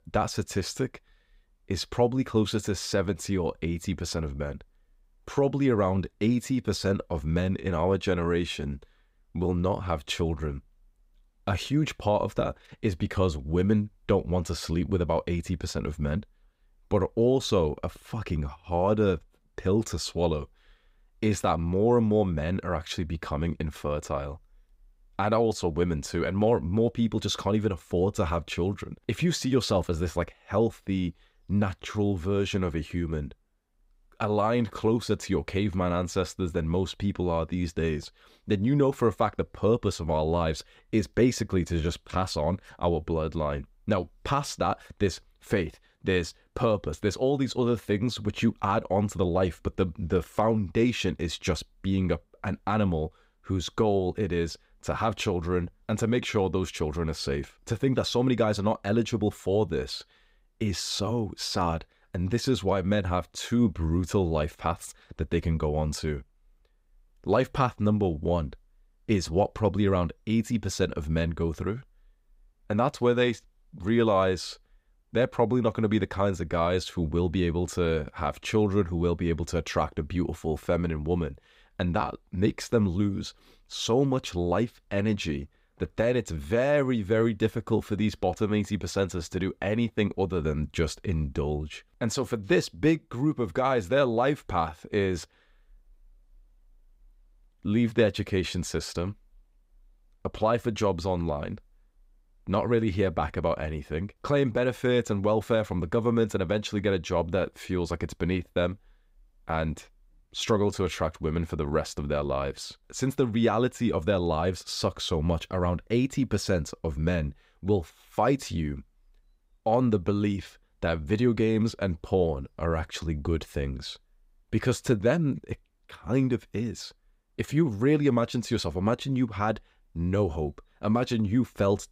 that statistic is probably closer to 70 or 80% of men. Probably around 80% of men in our generation will not have children. A huge part of that is because women don't want to sleep with about 80% of men, but also a fucking harder pill to swallow. Is that more and more men are actually becoming infertile. And also women too. And more more people just can't even afford to have children. If you see yourself as this like healthy, natural version of a human, aligned closer to your caveman ancestors than most people are these days, then you know for a fact the purpose of our lives is basically to just pass on our bloodline. Now, past that, this faith, there's purpose. there's all these other things which you add on to the life, but the, the foundation is just being a, an animal whose goal it is to have children and to make sure those children are safe. to think that so many guys are not eligible for this is so sad. and this is why men have two brutal life paths that they can go on to. life path number one is what probably around 80% of men go through. and that's where they realise they're probably not going to be the kinds of guys who will be able to have children who will be able to attract a beautiful feminine woman and that makes them lose so much life energy that then it's very very difficult for these bottom 80%ers to do anything other than just indulge and so for this big group of guys their life path is leave the education system apply for jobs online not really hear back about anything, claim benefits and welfare from the government, and eventually get a job that feels like it's beneath them, and struggle to attract women for the rest of their lives. Since the reality of their lives sucks so much, around 80% of men will fight you on the belief that video games and porn are actually good things. Because to them, it kind of is. If you really imagine to yourself, imagine you had no hope. Imagine you felt